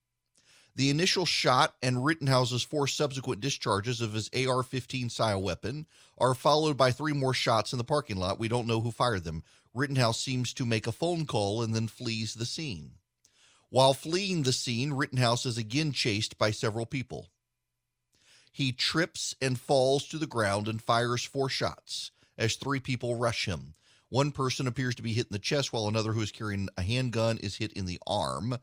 The initial shot and Rittenhouse's four subsequent discharges of his AR-15 style weapon are followed by three more shots in the parking lot. We don't know who fired them. Rittenhouse seems to make a phone call and then flees the scene. While fleeing the scene, Rittenhouse is again chased by several people. He trips and falls to the ground and fires four shots as three people rush him. One person appears to be hit in the chest, while another, who is carrying a handgun, is hit in the arm.